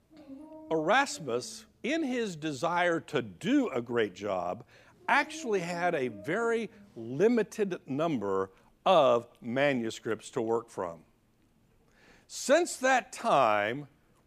Erasmus, in his desire to do a great job, actually had a very limited number of manuscripts to work from. Since that time,